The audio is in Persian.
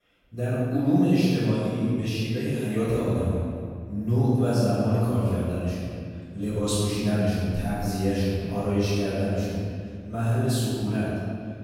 در علوم اجتماعی به شیوه حیات آدما نوع و زمان کار کردنشون لباس پوشیدنشون، تغذیهشون، آرایش کردنشون، محل سکونت،